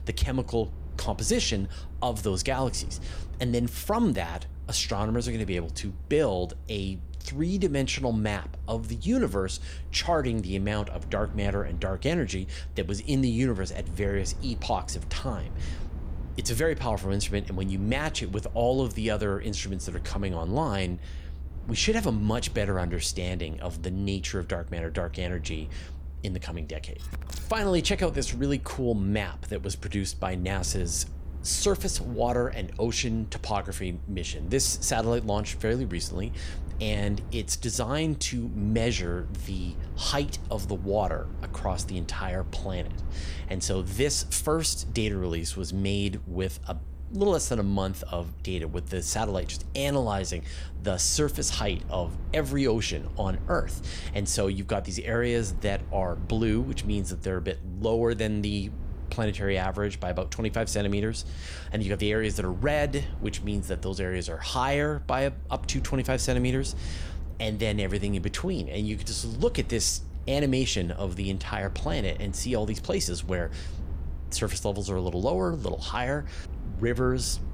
the chemical composition of those galaxies. And then from that, astronomers are gonna be able to build a three dimensional map of the universe, charting the amount of dark matter and dark energy that was in the universe at various epochs of time. It's a very powerful instrument, and when you match it with all of the other instruments that are coming online, we should have a much better understanding of the nature of dark matter, dark energy in the coming decade. Finally, check out this really cool map that was produced by NASA's Surface Water and Ocean Topography Mission. This satellite launched fairly recently and it's designed to measure the height of the water across the entire planet. And so, this first data release was made with a Little less than a month of data with the satellite just analyzing the surface height of every ocean on Earth. And so you've got these areas that are blue, which means that they're a bit lower than the planetary average by about 25 centimeters. And you've got the areas that are red, which means that those areas are higher by up to 25 centimeters. And then everything in between. And you could just look at this animation of the entire planet and see all these places where. Surface levels are a little lower, a little higher. Rivers